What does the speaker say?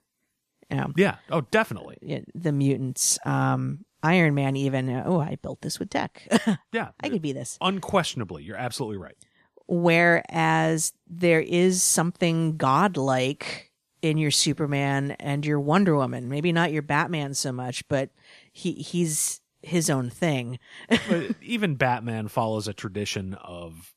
you know, yeah oh definitely the mutants um Iron Man even oh I built this with tech. yeah. I could be this. Unquestionably, you're absolutely right. Whereas there is something godlike in your Superman and your Wonder Woman, maybe not your Batman so much, but he he's his own thing. even Batman follows a tradition of